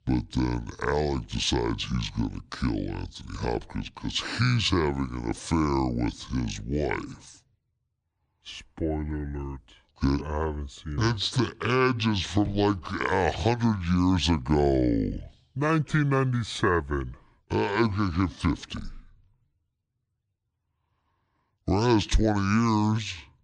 but then alec decides he's going to kill anthony hopkins because he's having an affair with his wife Spoiler alert. I haven't seen it's it. It's the edges from like a hundred years ago. Nineteen ninety seven. Uh, okay, okay fifty. Whereas twenty years,